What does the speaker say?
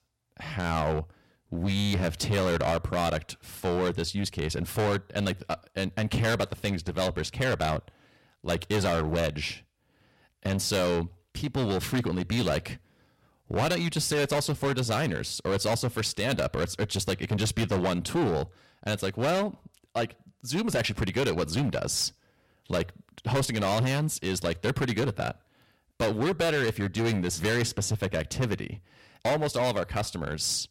how we have tailored our product for this use case, and for and like uh, and, and care about the things developers care about, like is our wedge, and so people will frequently be like, "Why don't you just say it's also for designers or it's also for stand up or it's it's just like it can just be the one tool?" And it's like, well, like Zoom is actually pretty good at what Zoom does, like hosting in all hands is like they're pretty good at that, but we're better if you're doing this very specific activity. Almost all of our customers.